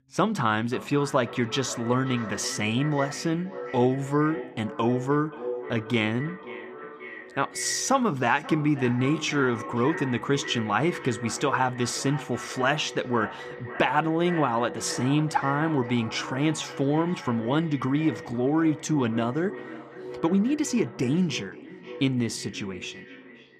sometimes it feels like you're just learning the same lesson over and over again? Now some of that can be the nature of growth in the Christian life because we still have this sinful flesh that we're battling while at the same time we're being transformed from one degree of glory to another but we need to see a danger in this situation